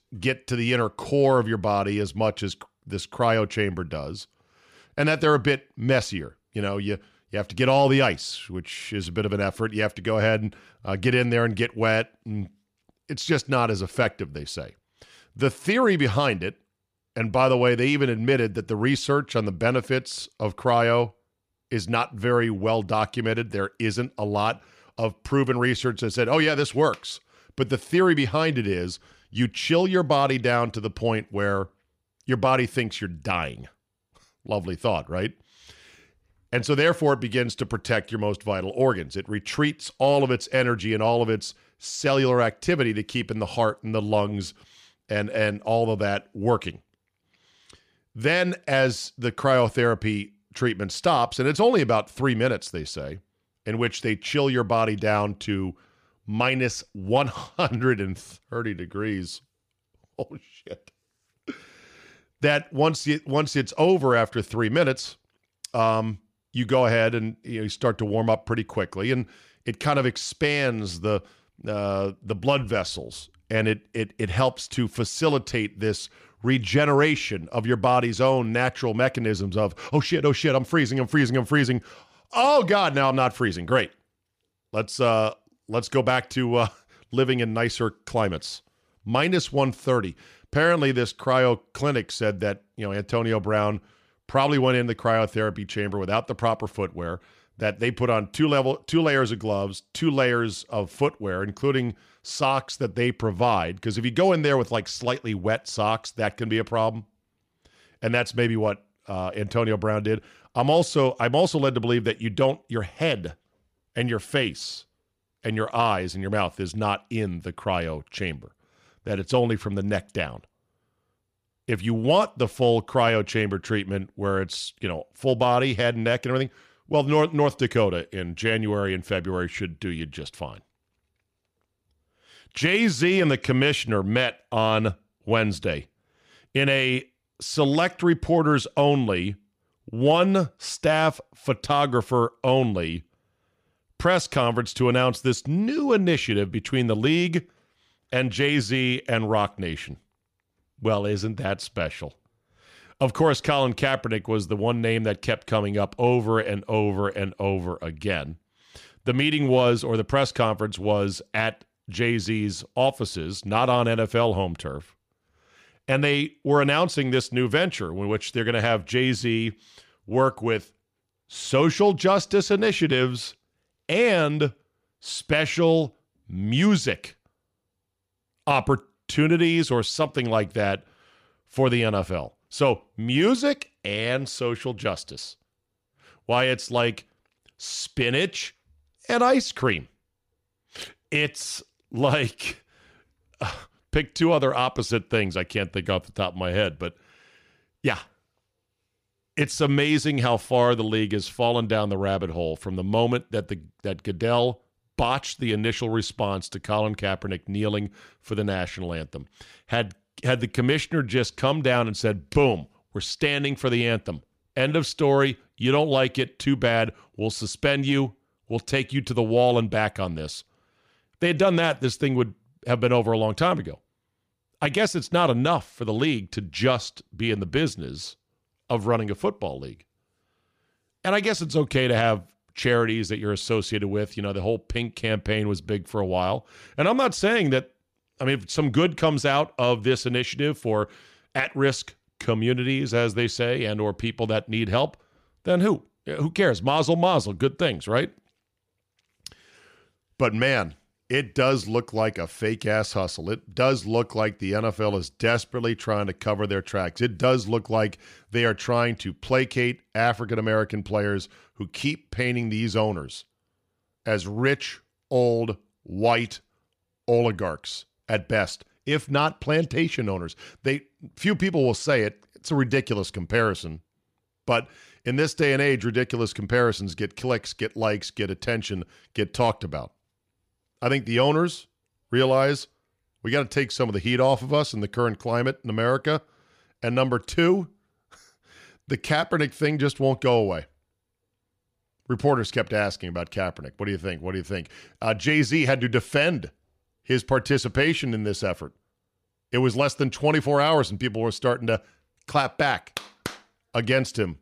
get to the inner core of your body as much as this cryo chamber does and that they're a bit messier, you know you you have to get all the ice, which is a bit of an effort. you have to go ahead and uh, get in there and get wet and it's just not as effective, they say. The theory behind it, and by the way, they even admitted that the research on the benefits of cryo is not very well documented. There isn't a lot of proven research that said, oh yeah, this works. but the theory behind it is you chill your body down to the point where, your body thinks you're dying lovely thought right and so therefore it begins to protect your most vital organs it retreats all of its energy and all of its cellular activity to keep in the heart and the lungs and and all of that working then as the cryotherapy treatment stops and it's only about 3 minutes they say in which they chill your body down to minus 130 degrees oh shit that once it, once it's over after three minutes, um, you go ahead and you, know, you start to warm up pretty quickly, and it kind of expands the uh, the blood vessels, and it, it it helps to facilitate this regeneration of your body's own natural mechanisms. Of oh shit, oh shit, I'm freezing, I'm freezing, I'm freezing. Oh god, now I'm not freezing. Great, let's uh, let's go back to uh, living in nicer climates. Minus one thirty. Apparently, this cryo clinic said that you know Antonio Brown probably went in the cryotherapy chamber without the proper footwear. That they put on two level, two layers of gloves, two layers of footwear, including socks that they provide. Because if you go in there with like slightly wet socks, that can be a problem. And that's maybe what uh, Antonio Brown did. I'm also I'm also led to believe that you don't your head and your face and your eyes and your mouth is not in the cryo chamber. That it's only from the neck down. If you want the full cryo chamber treatment, where it's you know full body, head and neck and everything, well, North North Dakota in January and February should do you just fine. Jay Z and the Commissioner met on Wednesday, in a select reporters only, one staff photographer only, press conference to announce this new initiative between the league and Jay-Z and Rock Nation. Well, isn't that special. Of course, Colin Kaepernick was the one name that kept coming up over and over and over again. The meeting was or the press conference was at Jay-Z's offices, not on NFL home turf. And they were announcing this new venture in which they're going to have Jay-Z work with social justice initiatives and special music opportunities or something like that for the NFL so music and social justice why it's like spinach and ice cream it's like uh, pick two other opposite things I can't think off the top of my head but yeah it's amazing how far the league has fallen down the rabbit hole from the moment that the that Goodell Botched the initial response to Colin Kaepernick kneeling for the national anthem. Had had the commissioner just come down and said, boom, we're standing for the anthem. End of story. You don't like it. Too bad. We'll suspend you. We'll take you to the wall and back on this. If they had done that, this thing would have been over a long time ago. I guess it's not enough for the league to just be in the business of running a football league. And I guess it's okay to have charities that you're associated with you know the whole pink campaign was big for a while and I'm not saying that I mean if some good comes out of this initiative for at-risk communities as they say and or people that need help then who who cares Mozzle Mozzle good things right but man. It does look like a fake ass hustle. It does look like the NFL is desperately trying to cover their tracks. It does look like they are trying to placate African American players who keep painting these owners as rich, old, white oligarchs at best, if not plantation owners. They few people will say it, it's a ridiculous comparison, but in this day and age ridiculous comparisons get clicks, get likes, get attention, get talked about. I think the owners realize we got to take some of the heat off of us in the current climate in America. And number two, the Kaepernick thing just won't go away. Reporters kept asking about Kaepernick. What do you think? What do you think? Uh, Jay Z had to defend his participation in this effort. It was less than 24 hours and people were starting to clap back against him